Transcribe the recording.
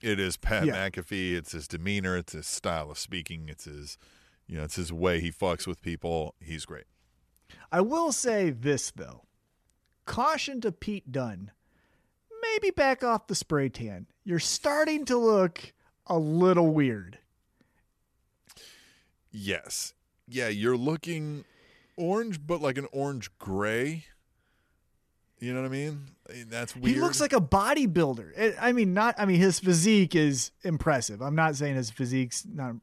It is Pat yeah. McAfee, it's his demeanor, it's his style of speaking, it's his you know, it's his way he fucks with people. He's great. I will say this though. Caution to Pete Dunn, maybe back off the spray tan. You're starting to look a little weird. Yes. Yeah, you're looking orange, but like an orange gray. You know what I mean? I mean that's weird. He looks like a bodybuilder. I mean, not. I mean, his physique is impressive. I'm not saying his physique's not